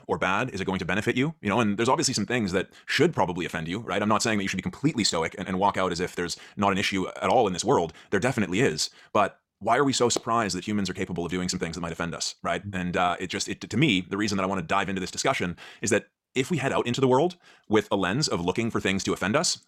or bad? Is it going to benefit you? You know, and there's obviously some things that should probably offend you. Right. I'm not saying that you should be completely stoic and, and walk out as if there's not an issue at all in this world. There definitely is, but why are we so surprised that humans are capable of doing some things that might offend us right and uh, it just it to me the reason that i want to dive into this discussion is that if we head out into the world with a lens of looking for things to offend us